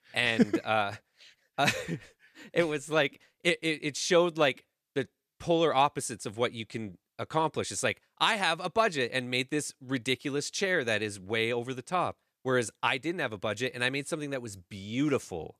and uh, uh, it was like it, it it showed like the polar opposites of what you can accomplish. It's like I have a budget and made this ridiculous chair that is way over the top, whereas I didn't have a budget and I made something that was beautiful